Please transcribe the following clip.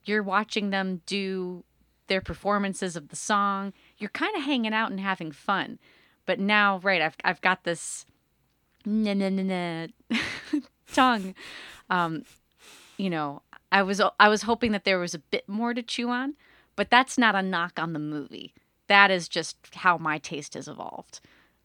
you're watching them do their performances of the song you're kind of hanging out and having fun but now, right? I've I've got this na na tongue. Um, you know, I was I was hoping that there was a bit more to chew on, but that's not a knock on the movie. That is just how my taste has evolved.